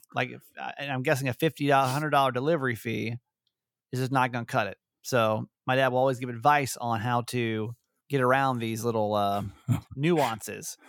Like, if, and I'm guessing a $50, $100 delivery fee is just not going to cut it. So my dad will always give advice on how to. Get around these little uh, nuances